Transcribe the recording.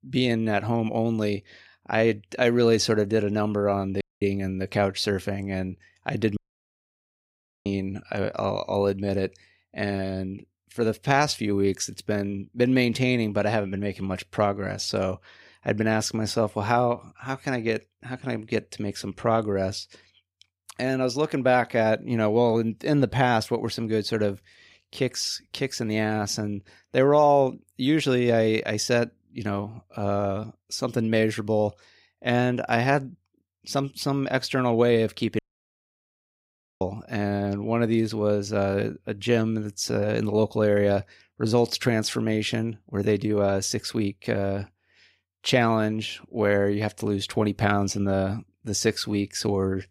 being at home only. I I really sort of did a number on the eating and the couch surfing, and I did fifteen. I, I'll, I'll admit it. And for the past few weeks it's been been maintaining but i haven't been making much progress so i'd been asking myself well how how can i get how can i get to make some progress and i was looking back at you know well in in the past what were some good sort of kicks kicks in the ass and they were all usually i i set you know uh something measurable and i had some some external way of keeping accountable and one of these was uh, a gym that's uh, in the local area results transformation where they do a 6 week uh challenge where you have to lose 20 pounds in the the 6 weeks or